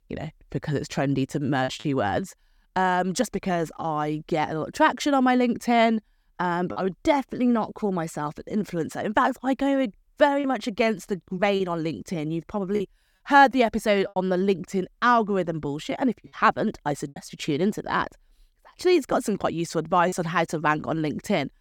you know, because it's trendy to merge two words, um, just because I get a lot of traction on my LinkedIn. Um, but I would definitely not call myself an influencer. In fact, I go very much against the grain on LinkedIn. You've probably heard the episode on the LinkedIn algorithm bullshit. And if you haven't, I suggest you tune into that. Actually, it's got some quite useful advice on how to rank on LinkedIn,